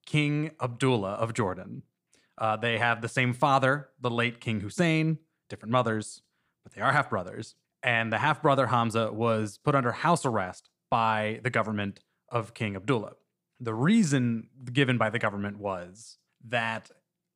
King Abdullah of Jordan. Uh, they have the same father, the late King Hussein, different mothers, but they are half brothers. And the half brother Hamza was put under house arrest by the government of King Abdullah. The reason given by the government was that